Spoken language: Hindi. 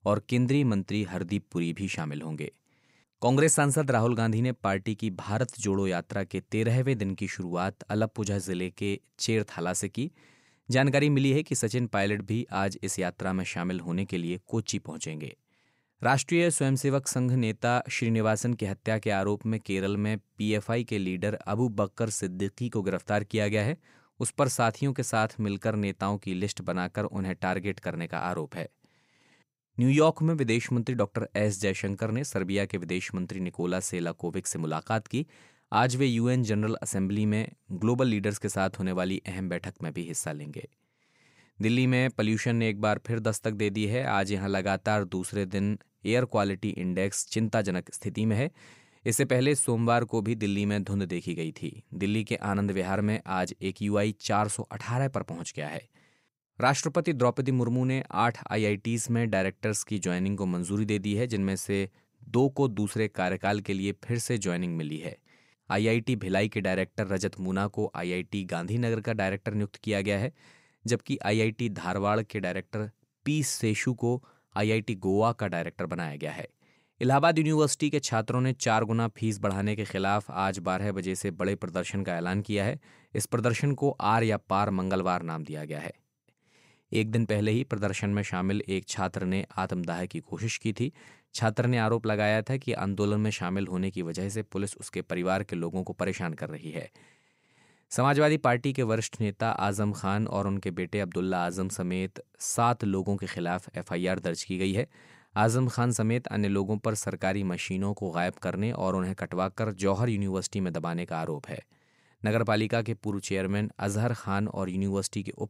और केंद्रीय मंत्री हरदीप पुरी भी शामिल होंगे कांग्रेस सांसद राहुल गांधी ने पार्टी की भारत जोड़ो यात्रा के तेरहवें दिन की शुरुआत अलपपुजा जिले के चेर से की जानकारी मिली है कि सचिन पायलट भी आज इस यात्रा में शामिल होने के लिए कोची पहुंचेंगे राष्ट्रीय स्वयंसेवक संघ नेता श्रीनिवासन की हत्या के आरोप में केरल में पीएफआई के लीडर अबू बकर सिद्दीकी को गिरफ्तार किया गया है उस पर साथियों के साथ मिलकर नेताओं की लिस्ट बनाकर उन्हें टारगेट करने का आरोप है न्यूयॉर्क में विदेश मंत्री डॉ एस जयशंकर ने सर्बिया के विदेश मंत्री निकोला सेला कोविक से मुलाकात की आज वे यूएन जनरल असेंबली में ग्लोबल लीडर्स के साथ होने वाली अहम बैठक में भी हिस्सा लेंगे दिल्ली में पॉल्यूशन ने एक बार फिर दस्तक दे दी है आज यहां लगातार दूसरे दिन एयर क्वालिटी इंडेक्स चिंताजनक स्थिति में है इससे पहले सोमवार को भी दिल्ली में धुंध देखी गई थी दिल्ली के आनंद विहार में आज एक यूआई चार पर पहुंच गया है राष्ट्रपति द्रौपदी मुर्मू ने आठ आई में डायरेक्टर्स की ज्वाइनिंग को मंजूरी दे दी है जिनमें से दो को दूसरे कार्यकाल के लिए फिर से ज्वाइनिंग मिली है आईआईटी भिलाई के डायरेक्टर रजत मुना को आईआईटी गांधीनगर का डायरेक्टर नियुक्त किया गया है जबकि आईआईटी धारवाड़ के डायरेक्टर पी सेशु को आईआईटी गोवा का डायरेक्टर बनाया गया है इलाहाबाद यूनिवर्सिटी के छात्रों ने चार गुना फीस बढ़ाने के खिलाफ आज बारह बजे से बड़े प्रदर्शन का ऐलान किया है इस प्रदर्शन को आर या पार मंगलवार नाम दिया गया है एक दिन पहले ही प्रदर्शन में शामिल एक छात्र ने आत्मदाह की कोशिश की थी छात्र ने आरोप लगाया था कि आंदोलन में शामिल होने की वजह से पुलिस उसके परिवार के लोगों को परेशान कर रही है समाजवादी पार्टी के वरिष्ठ नेता आजम खान और उनके बेटे अब्दुल्ला आजम समेत सात लोगों के खिलाफ एफ दर्ज की गई है आजम खान समेत अन्य लोगों पर सरकारी मशीनों को गायब करने और उन्हें कटवाकर जौहर यूनिवर्सिटी में दबाने का आरोप है नगरपालिका के पूर्व चेयरमैन अजहर खान और यूनिवर्सिटी के